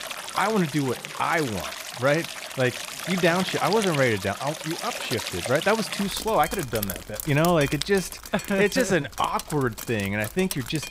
I want to do what I want. Right, like you downshift. I wasn't ready to down. You upshifted, right? That was too slow. I could have done that, but you know, like it just—it's just an awkward thing. And I think you're just